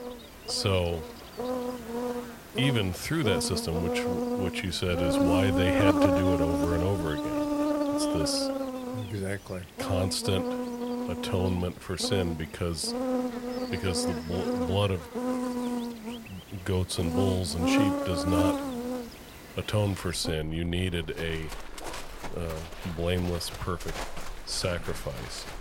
so even through that system which which you said is why they had to do it over and over again it's this exactly constant atonement for sin because because the bl- blood of Goats and bulls and sheep does not atone for sin. you needed a uh, blameless, perfect sacrifice,